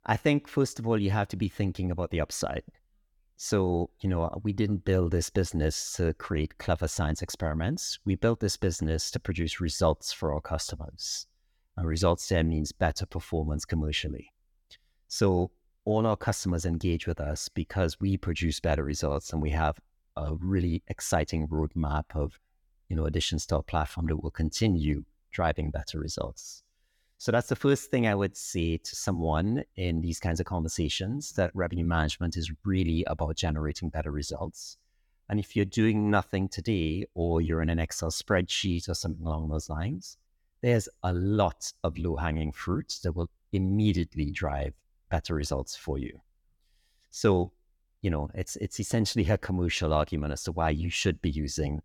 I think first of all, you have to be thinking about the upside. So, you know, we didn't build this business to create clever science experiments. We built this business to produce results for our customers. And results there means better performance commercially. So all our customers engage with us because we produce better results and we have a really exciting roadmap of you know, additions to a platform that will continue driving better results. So that's the first thing I would say to someone in these kinds of conversations that revenue management is really about generating better results. And if you're doing nothing today or you're in an Excel spreadsheet or something along those lines, there's a lot of low-hanging fruits that will immediately drive better results for you. So, you know, it's it's essentially a commercial argument as to why you should be using.